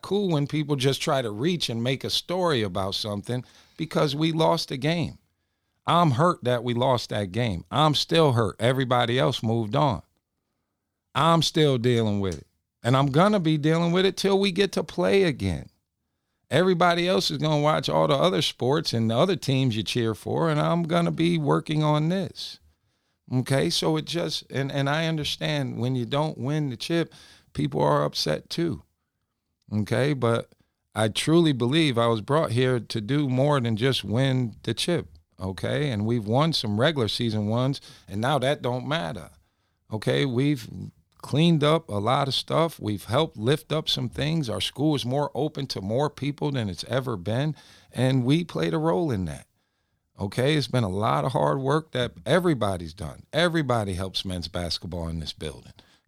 cool when people just try to reach and make a story about something because we lost a game. I'm hurt that we lost that game. I'm still hurt. Everybody else moved on. I'm still dealing with it. And I'm going to be dealing with it till we get to play again. Everybody else is going to watch all the other sports and the other teams you cheer for and I'm going to be working on this. Okay? So it just and and I understand when you don't win the chip People are upset too. Okay. But I truly believe I was brought here to do more than just win the chip. Okay. And we've won some regular season ones and now that don't matter. Okay. We've cleaned up a lot of stuff. We've helped lift up some things. Our school is more open to more people than it's ever been. And we played a role in that. Okay. It's been a lot of hard work that everybody's done. Everybody helps men's basketball in this building